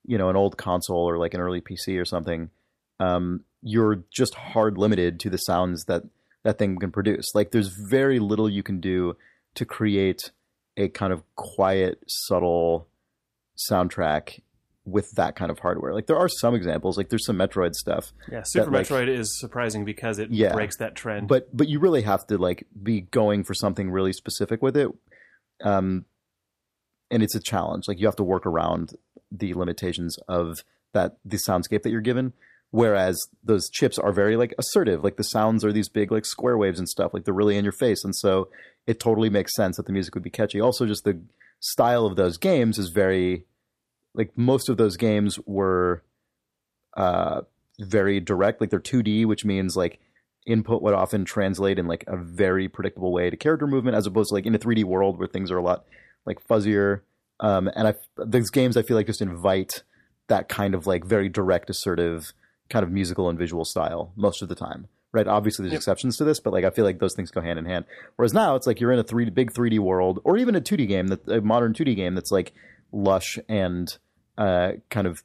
you know an old console or like an early pc or something um you're just hard limited to the sounds that that thing can produce like there's very little you can do to create a kind of quiet subtle soundtrack with that kind of hardware like there are some examples like there's some metroid stuff yeah super that, like, metroid is surprising because it yeah, breaks that trend but but you really have to like be going for something really specific with it um and it's a challenge like you have to work around the limitations of that the soundscape that you're given whereas those chips are very like assertive like the sounds are these big like square waves and stuff like they're really in your face and so it totally makes sense that the music would be catchy also just the style of those games is very like most of those games were uh very direct like they're 2D which means like Input would often translate in like a very predictable way to character movement, as opposed to like in a 3D world where things are a lot like fuzzier. Um, and I these games, I feel like, just invite that kind of like very direct, assertive kind of musical and visual style most of the time, right? Obviously, there's yeah. exceptions to this, but like I feel like those things go hand in hand. Whereas now, it's like you're in a 3D, big 3D world, or even a 2D game that a modern 2D game that's like lush and uh, kind of